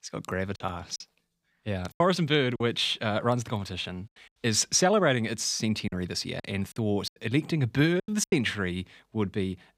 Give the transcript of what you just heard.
got gravitas. Yeah, Forest and Bird, which uh, runs the competition, is celebrating its centenary this year and thought electing a bird of the century would be